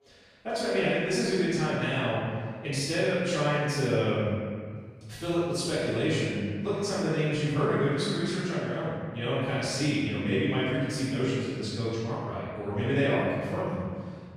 that's what I mean. I think this is a good time now instead of trying to, Fill it with speculation. Look at some of the names you've heard and go do some research on your own. You know, and kind of see, you know, maybe my preconceived notions of this coach aren't right, or maybe they are. Confirm them.